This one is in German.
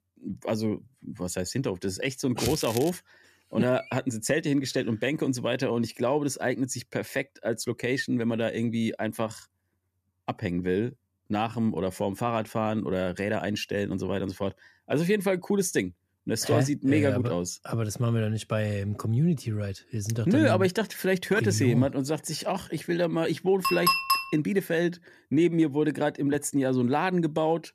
Also, was heißt Hinterhof? Das ist echt so ein großer Hof. Und da hatten sie Zelte hingestellt und Bänke und so weiter. Und ich glaube, das eignet sich perfekt als Location, wenn man da irgendwie einfach abhängen will. Nach dem oder vorm Fahrrad fahren oder Räder einstellen und so weiter und so fort. Also auf jeden Fall ein cooles Ding. Das Store Hä? sieht mega äh, aber, gut aus. Aber das machen wir doch nicht bei um Community-Ride. Nö, aber ich dachte, vielleicht hört Region. es jemand und sagt sich: Ach, ich will da mal, ich wohne vielleicht in Bielefeld. Neben mir wurde gerade im letzten Jahr so ein Laden gebaut.